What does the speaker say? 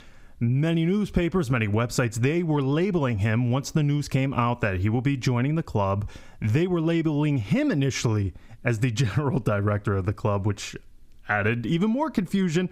Many newspapers, many websites, they were labeling him once the news came out that he will be joining the club. They were labeling him initially as the general director of the club, which added even more confusion